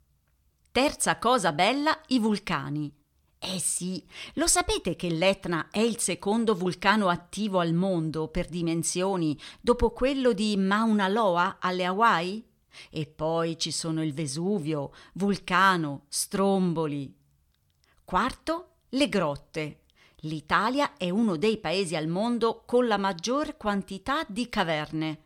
Terza cosa bella, i vulcani. Eh sì, lo sapete che l'Etna è il secondo vulcano attivo al mondo per dimensioni dopo quello di Mauna Loa alle Hawaii? E poi ci sono il Vesuvio, vulcano, stromboli. Quarto, le grotte. L'Italia è uno dei paesi al mondo con la maggior quantità di caverne.